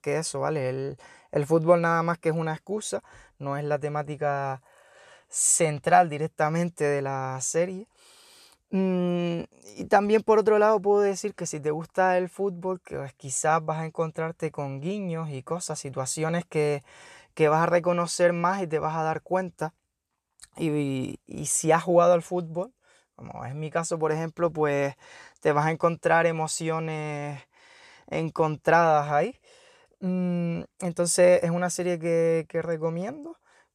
que eso, ¿vale? El, el fútbol nada más que es una excusa, no es la temática central directamente de la serie. Mm, y también por otro lado, puedo decir que si te gusta el fútbol, que pues quizás vas a encontrarte con guiños y cosas, situaciones que, que vas a reconocer más y te vas a dar cuenta. Y, y, y si has jugado al fútbol, como es mi caso, por ejemplo, pues te vas a encontrar emociones encontradas ahí. Mm, entonces, es una serie que, que recomiendo